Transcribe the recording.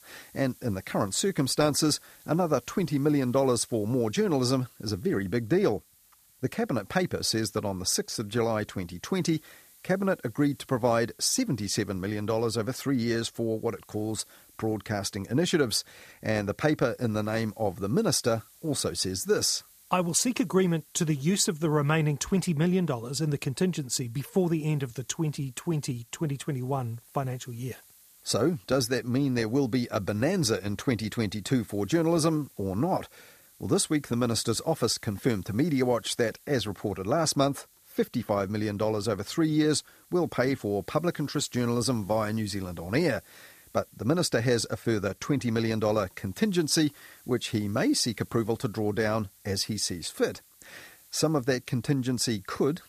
And in the current circumstances, another twenty million dollars for more journalism is a very big deal. The Cabinet paper says that on the 6th of July 2020, Cabinet agreed to provide $77 million over three years for what it calls broadcasting initiatives. And the paper in the name of the Minister also says this I will seek agreement to the use of the remaining $20 million in the contingency before the end of the 2020 2021 financial year. So, does that mean there will be a bonanza in 2022 for journalism or not? Well, this week the Minister's office confirmed to MediaWatch that, as reported last month, $55 million over three years will pay for public interest journalism via New Zealand On Air. But the Minister has a further $20 million contingency, which he may seek approval to draw down as he sees fit. Some of that contingency could